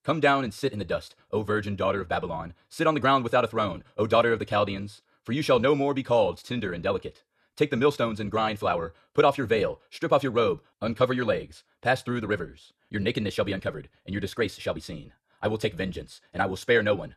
Come down and sit in the dust, O virgin daughter of Babylon, sit on the ground without a throne, O daughter of the Chaldeans, for you shall no more be called tender and delicate. Take the millstones and grind flour, put off your veil, strip off your robe, Uncover your legs, pass through the rivers. Your nakedness shall be uncovered, and your disgrace shall be seen. I will take vengeance, and I will spare no one.